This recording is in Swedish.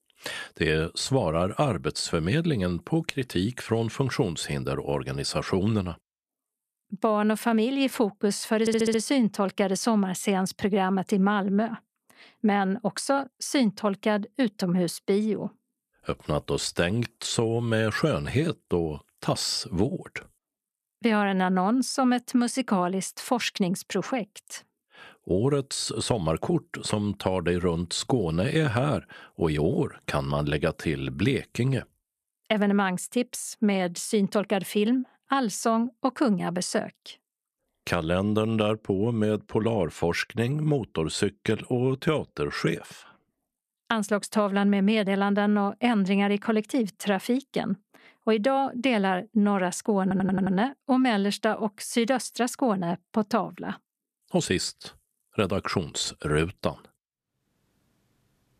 Det svarar Arbetsförmedlingen på kritik från funktionshinderorganisationerna. Barn och familj i fokus för det syntolkade sommarscensprogrammet i Malmö men också syntolkad utomhusbio. Öppnat och stängt, så med skönhet och tassvård. Vi har en annons om ett musikaliskt forskningsprojekt. Årets sommarkort som tar dig runt Skåne är här och i år kan man lägga till Blekinge. Evenemangstips med syntolkad film, allsång och kungabesök. Kalendern därpå med polarforskning, motorcykel och teaterschef. Anslagstavlan med meddelanden och ändringar i kollektivtrafiken. Och idag delar norra Skåne och mellersta och sydöstra Skåne på tavla. Och sist, redaktionsrutan.